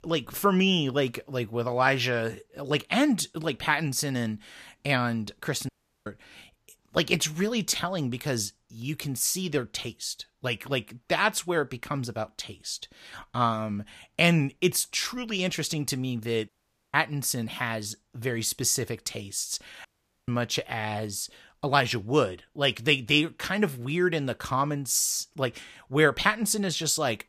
like for me like like with elijah like and like pattinson and and kristen stewart like it's really telling because you can see their taste like like that's where it becomes about taste um and it's truly interesting to me that Pattinson has very specific tastes much as Elijah Wood like they they're kind of weird in the comments like where Pattinson is just like